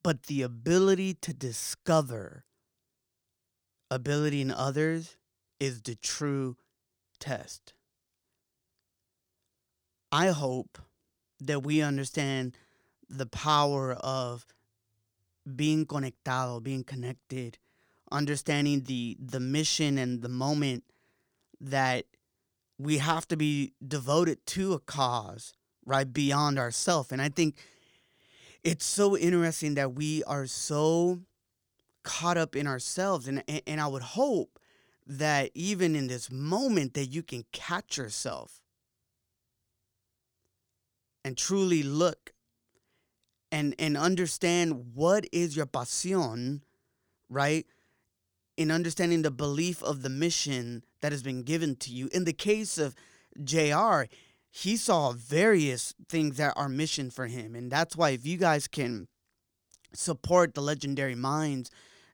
but the ability to discover ability in others is the true test i hope that we understand the power of being conectado being connected understanding the the mission and the moment that we have to be devoted to a cause right beyond ourselves and i think it's so interesting that we are so caught up in ourselves and, and and i would hope that even in this moment that you can catch yourself and truly look and and understand what is your passion right in understanding the belief of the mission that has been given to you. In the case of JR, he saw various things that are mission for him. And that's why, if you guys can support the legendary minds,